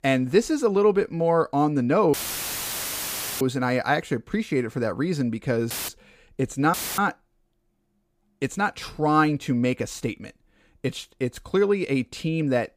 and this is a little bit more on the nose and i, I actually appreciate it for that reason because it's not it's not trying to make a statement it's it's clearly a team that